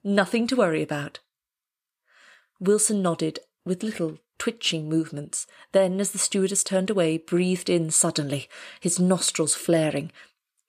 Nothing to worry about. Wilson nodded, with little twitching movements, then, as the stewardess turned away, breathed in suddenly, his nostrils flaring.